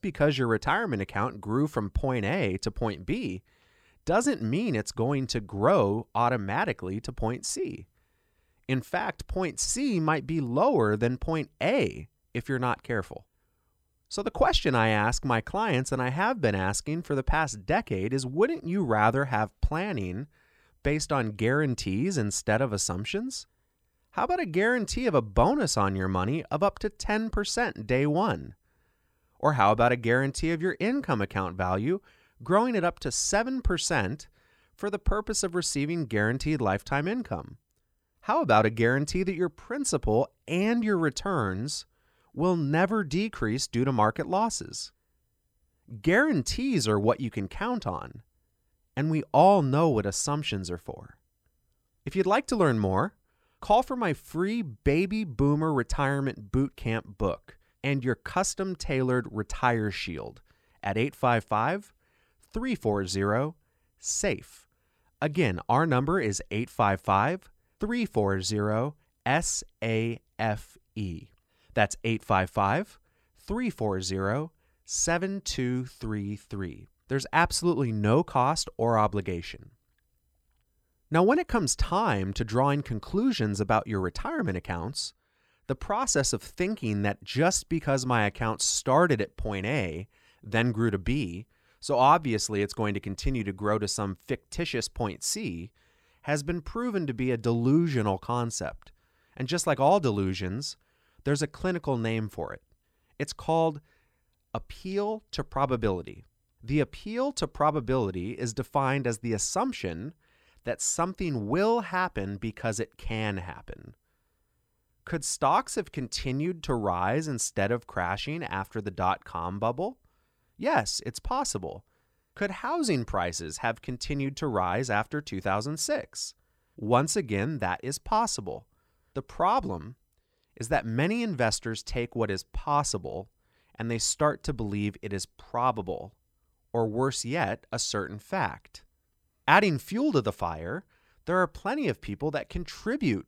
because your retirement account grew from point A to point B, doesn't mean it's going to grow automatically to point C. In fact, point C might be lower than point A if you're not careful. So, the question I ask my clients and I have been asking for the past decade is wouldn't you rather have planning based on guarantees instead of assumptions? How about a guarantee of a bonus on your money of up to 10% day one? Or how about a guarantee of your income account value? growing it up to 7% for the purpose of receiving guaranteed lifetime income how about a guarantee that your principal and your returns will never decrease due to market losses guarantees are what you can count on and we all know what assumptions are for if you'd like to learn more call for my free baby boomer retirement boot camp book and your custom tailored retire shield at 855 855- 340 SAFE. Again, our number is 855 340 SAFE. That's 855 340 7233. There's absolutely no cost or obligation. Now, when it comes time to drawing conclusions about your retirement accounts, the process of thinking that just because my account started at point A, then grew to B, so, obviously, it's going to continue to grow to some fictitious point C, has been proven to be a delusional concept. And just like all delusions, there's a clinical name for it. It's called appeal to probability. The appeal to probability is defined as the assumption that something will happen because it can happen. Could stocks have continued to rise instead of crashing after the dot com bubble? Yes, it's possible. Could housing prices have continued to rise after 2006? Once again, that is possible. The problem is that many investors take what is possible and they start to believe it is probable, or worse yet, a certain fact. Adding fuel to the fire, there are plenty of people that